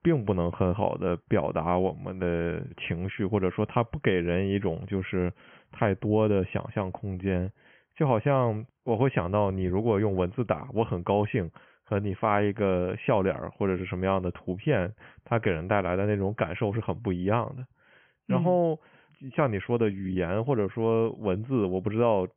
并不能很好的表达我们的情绪，或者说它不给人一种就是太多的想象空间，就好像。我会想到，你如果用文字打，我很高兴；和你发一个笑脸或者是什么样的图片，它给人带来的那种感受是很不一样的。然后，像你说的语言或者说文字，我不知道